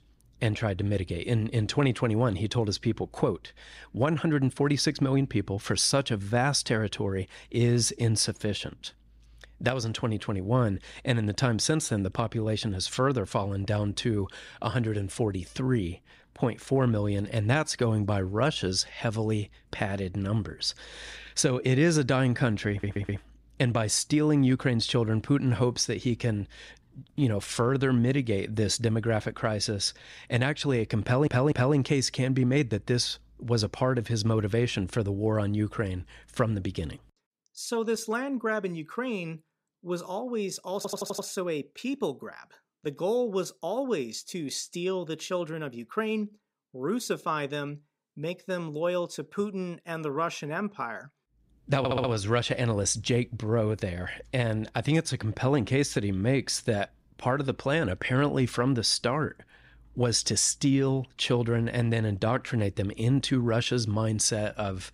and tried to mitigate. in, in 2021, he told his people, quote, 146 million people for such a vast territory is insufficient that was in 2021 and in the time since then the population has further fallen down to 143.4 million and that's going by Russia's heavily padded numbers so it is a dying country and by stealing ukraine's children putin hopes that he can you know further mitigate this demographic crisis and actually a compelling case can be made that this was a part of his motivation for the war on ukraine from the beginning so this land grab in ukraine was always also a people grab. The goal was always to steal the children of Ukraine, Russify them, make them loyal to Putin and the Russian Empire. That was Russia analyst Jake Bro there. And I think it's a compelling case that he makes that part of the plan, apparently from the start, was to steal children and then indoctrinate them into Russia's mindset of